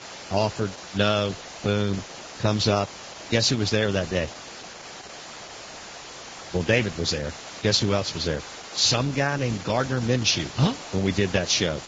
Offered. No. Boom. Comes up. Guess who was there that day? Well, David was there. Guess who else was there? Some guy named Gardner Minshew. Oh. when we did that show,